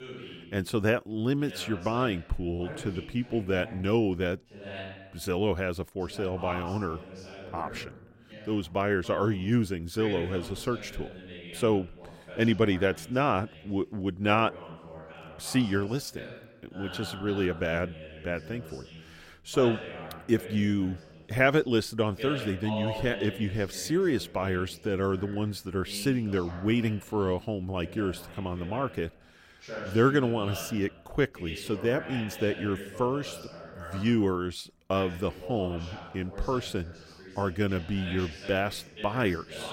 And so that limits your buying pool to the people that know that Zillow has a for sale by owner option. Those buyers are using Zillow as a search tool. So anybody that's not w- would not see your listing, which is really a bad, bad thing for you. So if you have it listed on Thursday, then you have, if you have serious buyers that are the ones that are sitting there waiting for a home like yours to come on the market. They're gonna to want to see it quickly, so that means that your first viewers of the home in person are gonna be your best buyers.